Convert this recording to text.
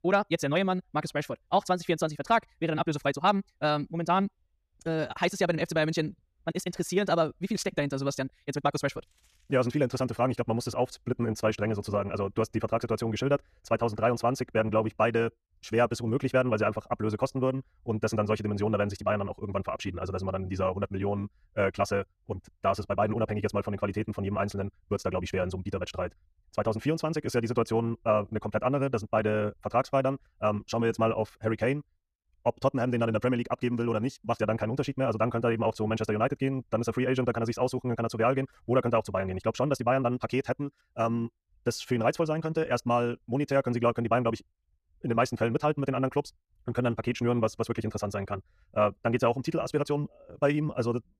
oder jetzt der neue Mann Markus Rashford? Auch 2024 Vertrag wäre dann ablösefrei zu haben. Ähm, momentan äh, heißt es ja bei dem FC Bayern München, man ist interessierend, aber wie viel steckt dahinter, Sebastian, jetzt mit Markus Rashford? Ja, sind viele interessante Fragen. Ich glaube, man muss das aufsplitten in zwei Stränge sozusagen. Also, du hast die Vertragssituation geschildert. 2023 werden, glaube ich, beide schwer bis unmöglich werden, weil sie einfach Ablöse kosten würden. Und das sind dann solche Dimensionen, da werden sich die Bayern dann auch irgendwann verabschieden. Also, da sind wir dann in dieser 100-Millionen-Klasse. Äh, Und da ist es bei beiden unabhängig jetzt mal von den Qualitäten von jedem Einzelnen, wird es da, glaube ich, schwer in so einem Bieterwettstreit. 2024 ist ja die Situation äh, eine komplett andere. Da sind beide vertragsfrei dann. Ähm, schauen wir jetzt mal auf Harry Kane. Ob Tottenham den dann in der Premier League abgeben will oder nicht, macht ja dann keinen Unterschied mehr. Also dann könnte er eben auch zu Manchester United gehen. Dann ist er Free Agent, dann kann er sich's aussuchen. Dann kann er zu Real gehen oder könnte er auch zu Bayern gehen. Ich glaube schon, dass die Bayern dann ein Paket hätten, ähm, das für ihn reizvoll sein könnte. Erstmal monetär, können, sie, können die Bayern, glaube ich, in den meisten Fällen mithalten mit den anderen Clubs und können dann ein Paket schnüren, was, was wirklich interessant sein kann. Dann geht es ja auch um Titelaspiration bei ihm. Also